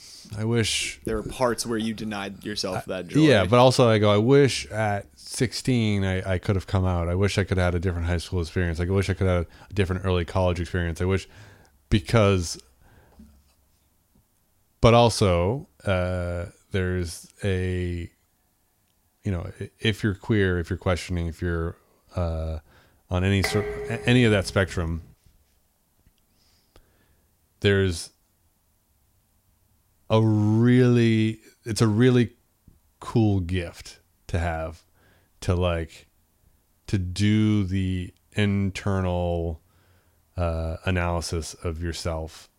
i wish there are parts where you denied yourself I, that joy. yeah but also i go i wish at 16 I, I could have come out i wish i could have had a different high school experience i wish i could have had a different early college experience i wish because but also uh there's a you know if you're queer if you're questioning if you're uh on any sort, any of that spectrum, there's a really it's a really cool gift to have, to like, to do the internal uh, analysis of yourself